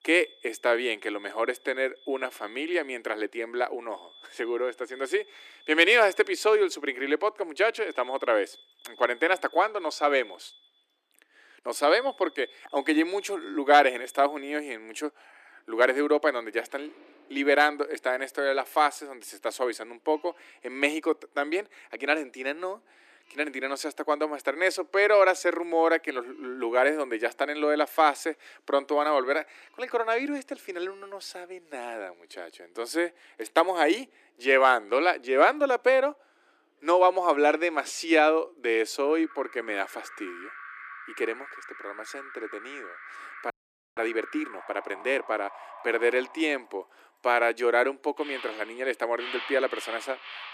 que está bien, que lo mejor es tener una familia mientras le tiembla un ojo. Seguro está haciendo así. Bienvenidos a este episodio del Increíble Podcast, muchachos. Estamos otra vez en cuarentena hasta cuándo no sabemos. No sabemos porque aunque ya hay muchos lugares en Estados Unidos y en muchos lugares de Europa en donde ya están liberando, está en esta de las fases donde se está suavizando un poco. En México también, aquí en Argentina no en no sé hasta cuándo vamos a estar en eso, pero ahora se rumora que en los lugares donde ya están en lo de la fase pronto van a volver... A... Con el coronavirus este al final uno no sabe nada, muchachos. Entonces estamos ahí llevándola, llevándola, pero no vamos a hablar demasiado de eso hoy porque me da fastidio y queremos que este programa sea entretenido, para divertirnos, para aprender, para perder el tiempo para llorar un poco mientras la niña le está mordiendo el pie a la persona esa